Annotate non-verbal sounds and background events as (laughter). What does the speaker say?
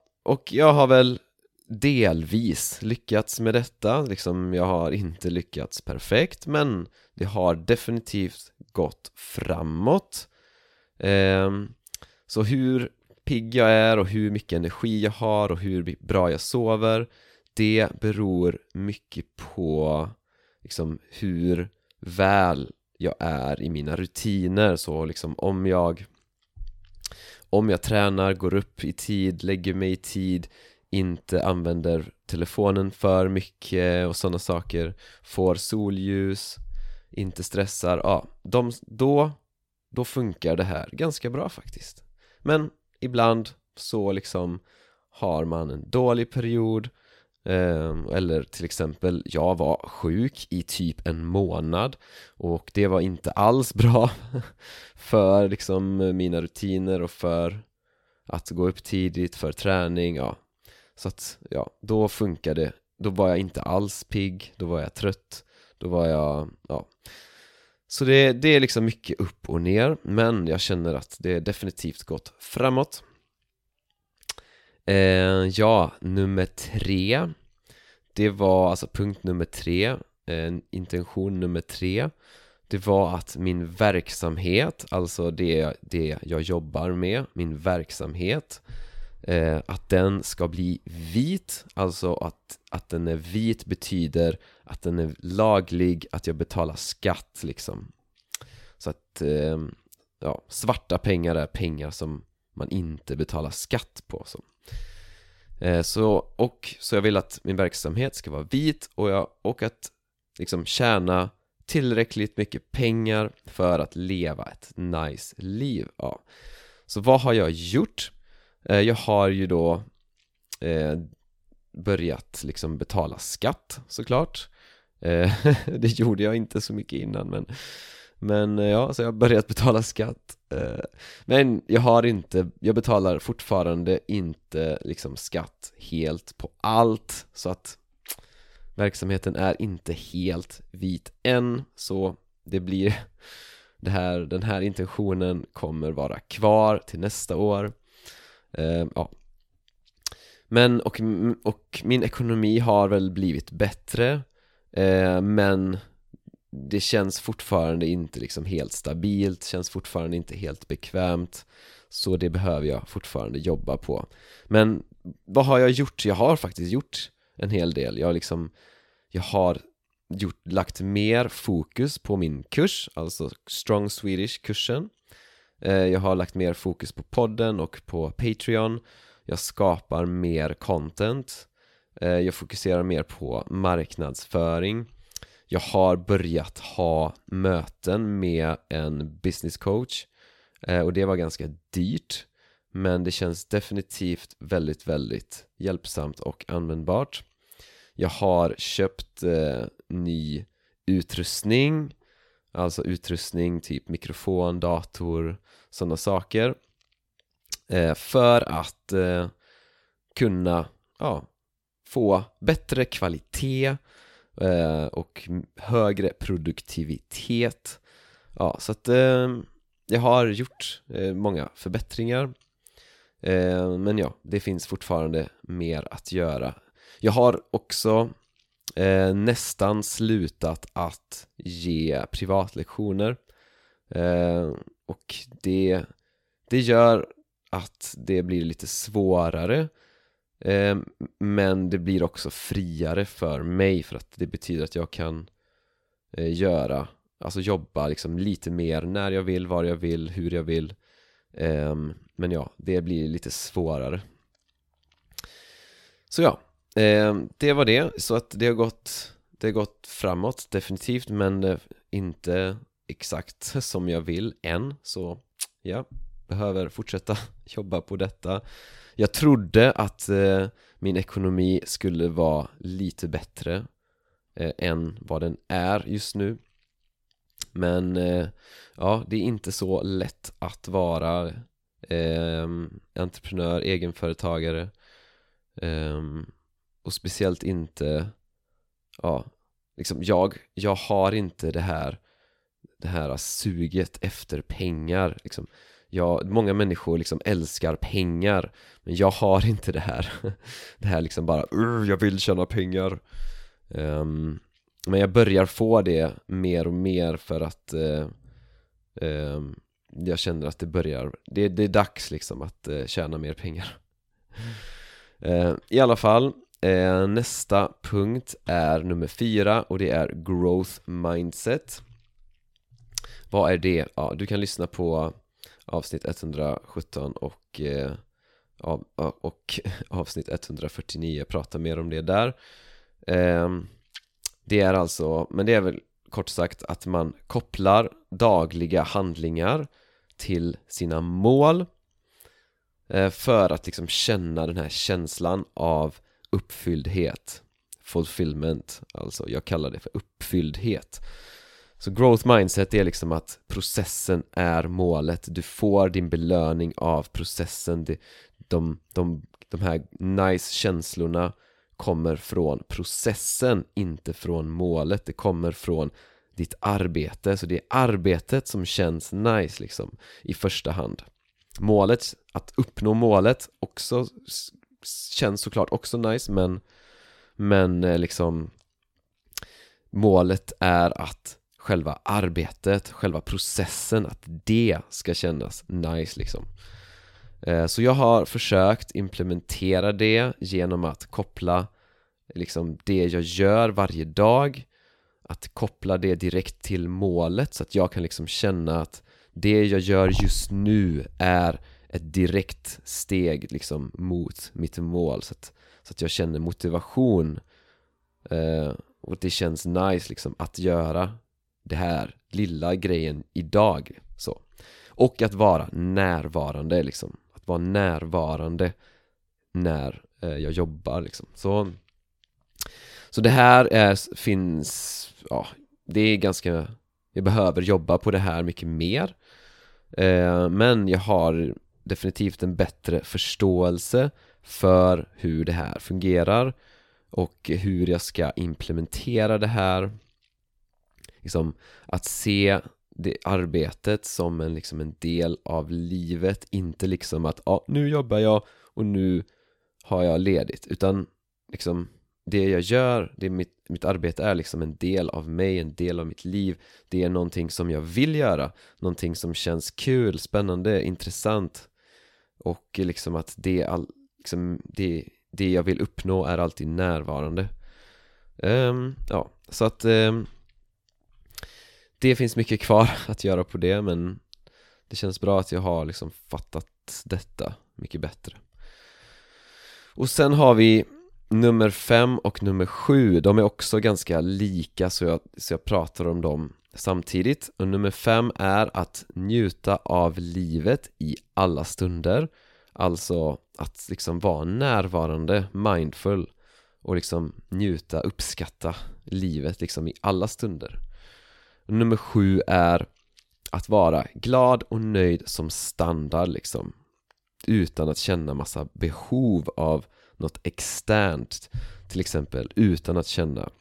Och jag har väl delvis lyckats med detta, liksom jag har inte lyckats perfekt men det har definitivt gått framåt. Um, så hur pigg jag är och hur mycket energi jag har och hur bra jag sover det beror mycket på liksom, hur väl jag är i mina rutiner, så liksom om jag, om jag tränar, går upp i tid, lägger mig i tid, inte använder telefonen för mycket och såna saker, får solljus, inte stressar, ja, de, då, då funkar det här ganska bra faktiskt Men ibland så liksom har man en dålig period eller till exempel, jag var sjuk i typ en månad och det var inte alls bra för liksom mina rutiner och för att gå upp tidigt, för träning, ja så att, ja, då funkade det, då var jag inte alls pigg, då var jag trött, då var jag, ja så det, det är liksom mycket upp och ner, men jag känner att det är definitivt gått framåt eh, ja, nummer tre det var alltså punkt nummer tre, intention nummer tre Det var att min verksamhet, alltså det, det jag jobbar med, min verksamhet, att den ska bli vit Alltså att, att den är vit betyder att den är laglig, att jag betalar skatt liksom Så att ja, svarta pengar är pengar som man inte betalar skatt på så. Så, och, så jag vill att min verksamhet ska vara vit och, jag, och att liksom, tjäna tillräckligt mycket pengar för att leva ett nice liv ja. Så vad har jag gjort? Jag har ju då eh, börjat liksom, betala skatt såklart eh, (laughs) Det gjorde jag inte så mycket innan men men ja, så jag har börjat betala skatt Men jag har inte, jag betalar fortfarande inte liksom skatt helt på allt Så att verksamheten är inte helt vit än Så det blir, det här, den här intentionen kommer vara kvar till nästa år men Och, och min ekonomi har väl blivit bättre Men... Det känns fortfarande inte liksom helt stabilt, känns fortfarande inte helt bekvämt Så det behöver jag fortfarande jobba på Men vad har jag gjort? Jag har faktiskt gjort en hel del Jag har liksom, jag har gjort, lagt mer fokus på min kurs, alltså Strong Swedish-kursen Jag har lagt mer fokus på podden och på Patreon Jag skapar mer content Jag fokuserar mer på marknadsföring jag har börjat ha möten med en business coach och det var ganska dyrt men det känns definitivt väldigt, väldigt hjälpsamt och användbart Jag har köpt eh, ny utrustning alltså utrustning, typ mikrofon, dator, sådana saker för att eh, kunna ja, få bättre kvalitet och högre produktivitet Ja, så att eh, jag har gjort eh, många förbättringar eh, men ja, det finns fortfarande mer att göra jag har också eh, nästan slutat att ge privatlektioner eh, och det, det gör att det blir lite svårare men det blir också friare för mig för att det betyder att jag kan göra, alltså jobba liksom lite mer när jag vill, var jag vill, hur jag vill Men ja, det blir lite svårare Så ja, det var det, så att det har gått, det har gått framåt definitivt men inte exakt som jag vill än, så ja yeah behöver fortsätta jobba på detta Jag trodde att eh, min ekonomi skulle vara lite bättre eh, än vad den är just nu Men, eh, ja, det är inte så lätt att vara eh, entreprenör, egenföretagare eh, och speciellt inte, ja, liksom jag, jag har inte det här, det här suget efter pengar liksom jag, många människor liksom älskar pengar, men jag har inte det här Det här liksom bara, jag vill tjäna pengar um, Men jag börjar få det mer och mer för att uh, um, jag känner att det börjar, det, det är dags liksom att uh, tjäna mer pengar mm. uh, I alla fall, uh, nästa punkt är nummer fyra och det är growth mindset Vad är det? Ja, du kan lyssna på Avsnitt 117 och, och, och, och avsnitt 149, prata mer om det där Det är alltså, men det är väl kort sagt att man kopplar dagliga handlingar till sina mål För att liksom känna den här känslan av uppfylldhet, fulfillment, alltså jag kallar det för uppfylldhet så growth mindset är liksom att processen är målet, du får din belöning av processen De, de, de, de här nice känslorna kommer från processen, inte från målet Det kommer från ditt arbete, så det är arbetet som känns nice liksom, i första hand Målet, att uppnå målet, också känns såklart också nice men, men liksom målet är att själva arbetet, själva processen, att det ska kännas nice liksom eh, Så jag har försökt implementera det genom att koppla liksom, det jag gör varje dag att koppla det direkt till målet så att jag kan liksom, känna att det jag gör just nu är ett direkt steg liksom, mot mitt mål så att, så att jag känner motivation eh, och det känns nice liksom, att göra det här lilla grejen idag, så och att vara närvarande, liksom att vara närvarande när eh, jag jobbar, liksom så så det här är, finns, ja, det är ganska, jag behöver jobba på det här mycket mer eh, men jag har definitivt en bättre förståelse för hur det här fungerar och hur jag ska implementera det här Liksom, att se det arbetet som en, liksom, en del av livet, inte liksom att ah, nu jobbar jag och nu har jag ledigt utan liksom, det jag gör, det mitt, mitt arbete är liksom en del av mig, en del av mitt liv det är någonting som jag vill göra, någonting som känns kul, spännande, intressant och liksom att det, liksom, det, det jag vill uppnå är alltid närvarande um, ja, så att um, det finns mycket kvar att göra på det men det känns bra att jag har liksom fattat detta mycket bättre Och sen har vi nummer fem och nummer sju De är också ganska lika så jag, så jag pratar om dem samtidigt Och nummer fem är att njuta av livet i alla stunder Alltså att liksom vara närvarande, mindful och liksom njuta, uppskatta livet liksom i alla stunder Nummer sju är att vara glad och nöjd som standard liksom utan att känna massa behov av något externt till exempel utan att känna